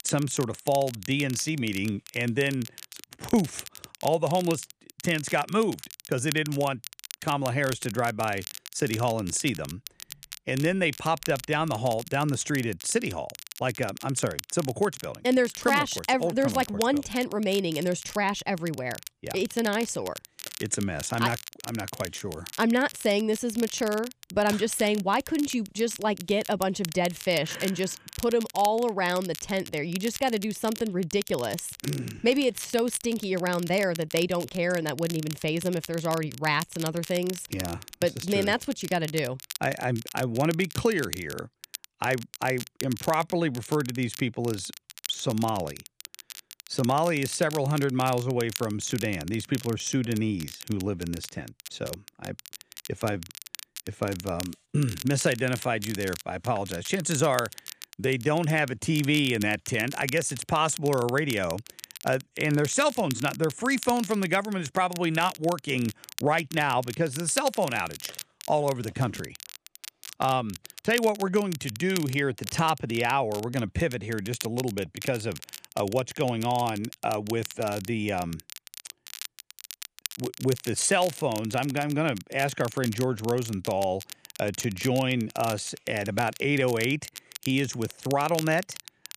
some sort of fall dnc meeting and then poof all the homeless tents got moved because they didn't want kamala harris to drive by city hall and see them and then they popped up down the hall down the street at city hall like uh, I'm sorry, civil courts building. And there's criminal trash. Courts, ev- there's like one building. tent remaining, and there's trash everywhere. Yeah. it's an eyesore. It's a mess. I'm I, not. I'm not quite sure. I'm not saying this is mature, but I'm just saying, why couldn't you just like get a bunch of dead fish and just put them all around the tent there? You just got to do something ridiculous. Maybe it's so stinky around there that they don't care, and that wouldn't even phase them if there's already rats and other things. Yeah, but I mean, that's what you got to do. I I, I want to be clear here. I, I improperly referred to these people as Somali. Somali is several hundred miles away from Sudan. These people are Sudanese who live in this tent. So I, if I've, if I've um, misidentified you there, I apologize. Chances are they don't have a TV in that tent. I guess it's possible or a radio. Uh, and their cell phone's not, their free phone from the government is probably not working right now because of the cell phone outage all over the country. Um, tell you what, we're going to do here at the top of the hour. We're going to pivot here just a little bit because of uh, what's going on uh, with uh, the um, w- with the cell phones. I'm, I'm going to ask our friend George Rosenthal uh, to join us at about 8:08. He is with ThrottleNet.